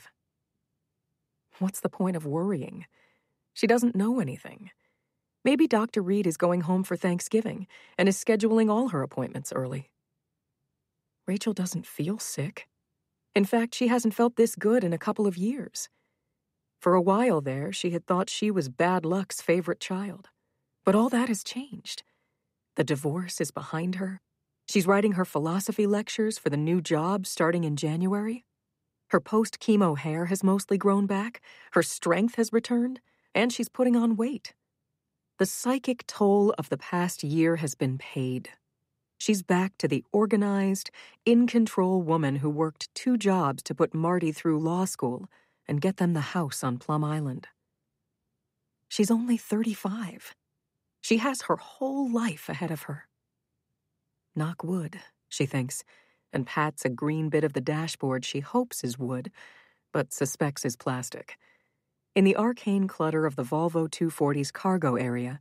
What's the point of worrying? She doesn't know anything. Maybe Dr. Reed is going home for Thanksgiving and is scheduling all her appointments early. Rachel doesn't feel sick. In fact, she hasn't felt this good in a couple of years. For a while there, she had thought she was Bad Luck's favorite child. But all that has changed. The divorce is behind her. She's writing her philosophy lectures for the new job starting in January. Her post-chemo hair has mostly grown back. Her strength has returned. And she's putting on weight. The psychic toll of the past year has been paid. She's back to the organized, in control woman who worked two jobs to put Marty through law school and get them the house on Plum Island. She's only 35. She has her whole life ahead of her. Knock wood, she thinks, and pats a green bit of the dashboard she hopes is wood, but suspects is plastic in the arcane clutter of the volvo 240's cargo area